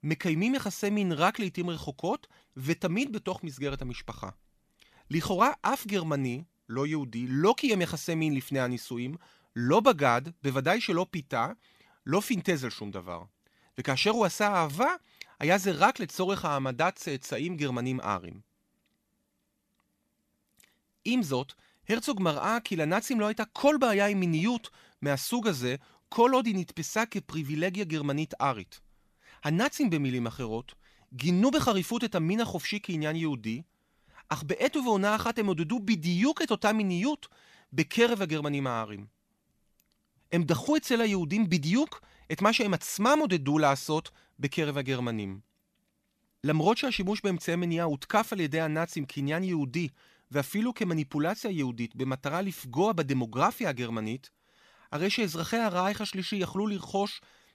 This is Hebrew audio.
מקיימים יחסי מין רק לעיתים רחוקות ותמיד בתוך מסגרת המשפחה. לכאורה אף גרמני לא יהודי, לא קיים יחסי מין לפני הנישואים, לא בגד, בוודאי שלא פיתה, לא פינטז על שום דבר. וכאשר הוא עשה אהבה, היה זה רק לצורך העמדת צאצאים גרמנים ארים. עם זאת, הרצוג מראה כי לנאצים לא הייתה כל בעיה עם מיניות מהסוג הזה, כל עוד היא נתפסה כפריבילגיה גרמנית ארית. הנאצים, במילים אחרות, גינו בחריפות את המין החופשי כעניין יהודי, אך בעת ובעונה אחת הם עודדו בדיוק את אותה מיניות בקרב הגרמנים האריים. הם דחו אצל היהודים בדיוק את מה שהם עצמם עודדו לעשות בקרב הגרמנים. למרות שהשימוש באמצעי מניעה הותקף על ידי הנאצים כעניין יהודי ואפילו כמניפולציה יהודית במטרה לפגוע בדמוגרפיה הגרמנית, הרי שאזרחי הרייך השלישי יכלו לרכוש